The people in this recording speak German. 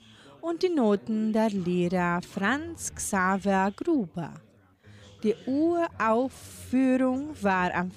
und die Noten der Lehrer Franz Xaver Gruber. Die Uraufführung war am